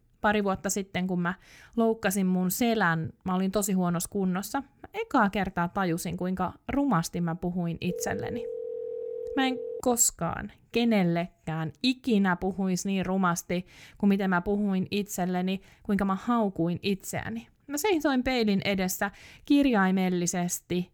Pari vuotta sitten, kun mä loukkasin mun selän, mä olin tosi huonossa kunnossa. Mä ekaa kertaa tajusin, kuinka rumasti mä puhuin itselleni. Mä en koskaan kenellekään ikinä puhuisi niin rumasti, kuin miten mä puhuin itselleni, kuinka mä haukuin itseäni. Mä seisoin peilin edessä kirjaimellisesti